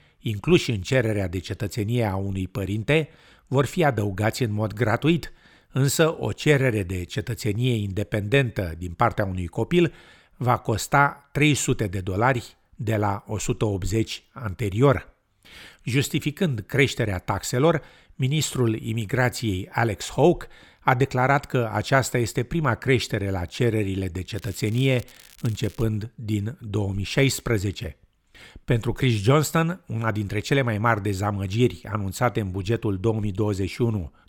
incluși în cererea de cetățenie a unui părinte, vor fi adăugați în mod gratuit Însă, o cerere de cetățenie independentă din partea unui copil va costa 300 de dolari de la 180 anterior. Justificând creșterea taxelor, ministrul imigrației Alex Hawke a declarat că aceasta este prima creștere la cererile de cetățenie începând din 2016. Pentru Chris Johnston, una dintre cele mai mari dezamăgiri anunțate în bugetul 2021-2022,